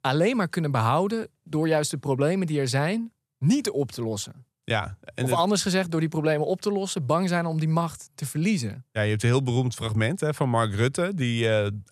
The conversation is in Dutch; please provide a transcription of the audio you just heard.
alleen maar kunnen behouden door juist de problemen die er zijn niet op te lossen. Ja, of anders gezegd, door die problemen op te lossen, bang zijn om die macht te verliezen. Ja, je hebt een heel beroemd fragment van Mark Rutte, die